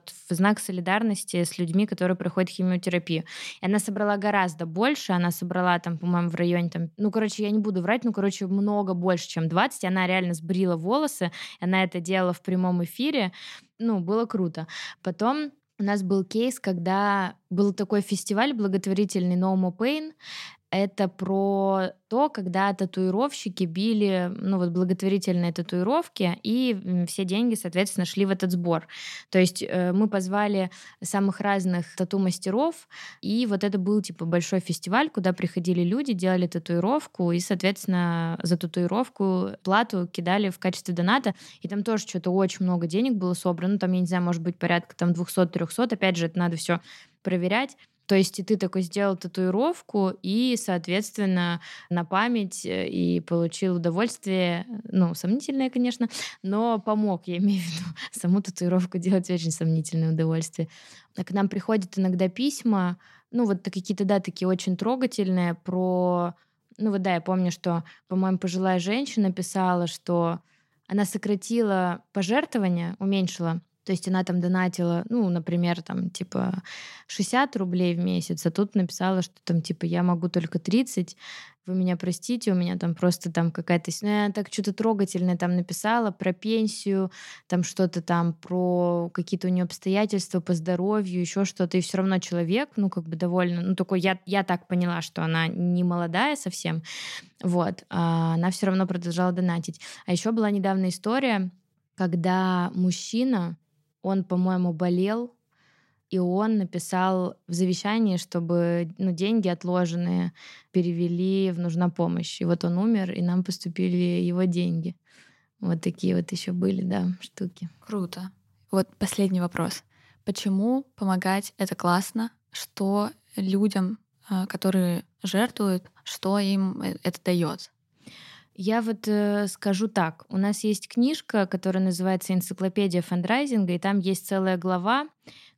в знак солидарности с людьми, которые проходят химиотерапию. И она собрала гораздо больше, она собрала там, по-моему, в районе там, ну короче, я не буду врать, ну короче, много больше, чем 20, она реально сбрила волосы, она это делала в прямом эфире, ну было круто. Потом... У нас был кейс, когда был такой фестиваль благотворительный No More Pain. Это про то, когда татуировщики били ну, вот благотворительные татуировки и все деньги, соответственно, шли в этот сбор. То есть мы позвали самых разных тату-мастеров, и вот это был типа большой фестиваль, куда приходили люди, делали татуировку, и, соответственно, за татуировку плату кидали в качестве доната. И там тоже что-то очень много денег было собрано. Там, я не знаю, может быть, порядка там, 200-300, Опять же, это надо все проверять. То есть и ты такой сделал татуировку, и, соответственно, на память и получил удовольствие, ну, сомнительное, конечно, но помог, я имею в виду, саму татуировку делать в очень сомнительное удовольствие. К нам приходят иногда письма, ну, вот какие-то, да, такие очень трогательные, про... Ну, вот да, я помню, что, по-моему, пожилая женщина писала, что она сократила пожертвования, уменьшила, то есть она там донатила, ну, например, там, типа, 60 рублей в месяц, а тут написала, что там, типа, я могу только 30, вы меня простите, у меня там просто там какая-то. Ну, я так что-то трогательное там написала про пенсию, там что-то там, про какие-то у нее обстоятельства по здоровью, еще что-то. И все равно человек, ну, как бы довольно. Ну, такой, я, я так поняла, что она не молодая совсем. Вот, а она все равно продолжала донатить. А еще была недавно история, когда мужчина. Он, по-моему, болел, и он написал в завещании, чтобы ну, деньги отложенные перевели в нужна помощь. И вот он умер, и нам поступили его деньги. Вот такие вот еще были, да, штуки круто. Вот последний вопрос почему помогать это классно? Что людям, которые жертвуют, что им это дает? Я вот э, скажу так: у нас есть книжка, которая называется Энциклопедия фандрайзинга. И там есть целая глава,